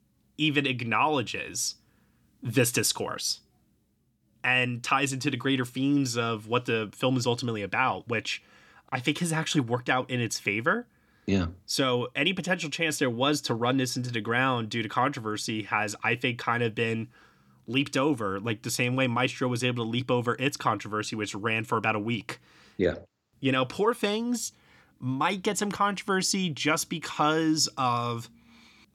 even acknowledges this discourse and ties into the greater themes of what the film is ultimately about, which I think has actually worked out in its favor. Yeah. So any potential chance there was to run this into the ground due to controversy has, I think, kind of been leaped over, like the same way Maestro was able to leap over its controversy, which ran for about a week. Yeah. You know, poor things might get some controversy just because of.